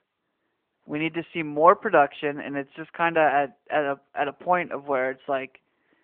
We need to see more production, and it's just kind of at, at, a, at a point of where it's like